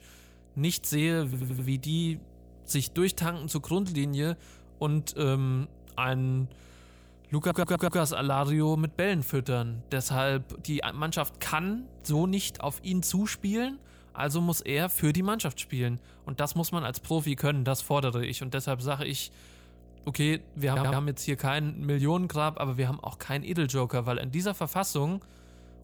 nicht sehe, wie die sich durchtanken zur Grundlinie und ähm, einen. Lucas Alario mit Bällen füttern. Deshalb die Mannschaft kann so nicht auf ihn zuspielen, also muss er für die Mannschaft spielen. Und das muss man als Profi können. Das fordere ich und deshalb sage ich: Okay, wir haben jetzt hier keinen Millionengrab, aber wir haben auch keinen Edeljoker, weil in dieser Verfassung